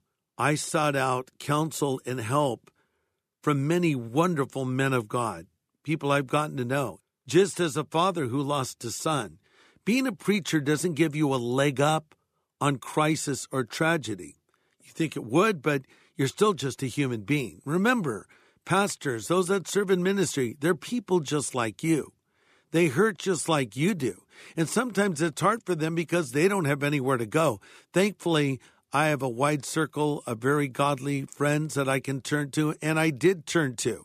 I sought out counsel and help from many wonderful men of God, people I've gotten to know. Just as a father who lost a son, being a preacher doesn't give you a leg up on crisis or tragedy. You think it would, but you're still just a human being. Remember pastors those that serve in ministry they're people just like you they hurt just like you do and sometimes it's hard for them because they don't have anywhere to go thankfully i have a wide circle of very godly friends that i can turn to and i did turn to